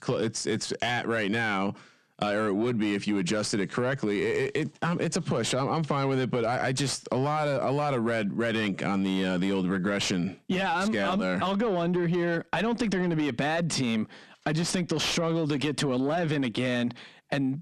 it's it's at right now, uh, or it would be if you adjusted it correctly. It, it, it um, it's a push. I'm, I'm fine with it, but I, I just a lot of a lot of red red ink on the uh, the old regression. Yeah. I'm, scale I'm, I'll there. I'll go under here. I don't think they're going to be a bad team. I just think they'll struggle to get to eleven again. And